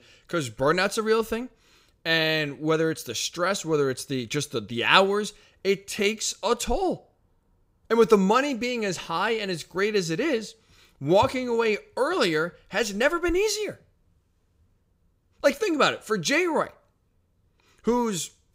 burnout's a real thing and whether it's the stress whether it's the just the, the hours it takes a toll and with the money being as high and as great as it is walking away earlier has never been easier like think about it for j roy who's